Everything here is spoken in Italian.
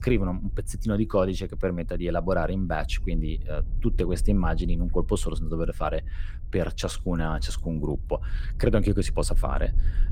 un pezzettino di codice che permetta di elaborare in batch, quindi eh, tutte queste immagini in un colpo solo, senza dover fare per ciascuna, ciascun gruppo. Credo anche io che si possa fare,